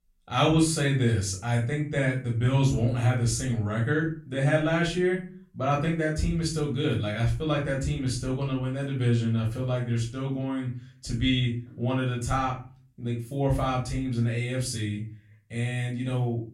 I will say this: I think that the Bills won't have the same record they had last year, but I think that team is still good. Like I feel like that team is still going to win that division. I feel like they're still going to be one of the top, like four or five teams in the AFC. And you know,